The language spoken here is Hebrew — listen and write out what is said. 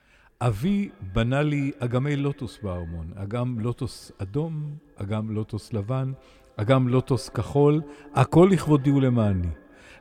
אבי בנה לי אגמי לוטוס בארמון, אגם לוטוס אדום, אגם לוטוס לבן. אגם לוטוס כחול, הכל לכבודי ולמעני.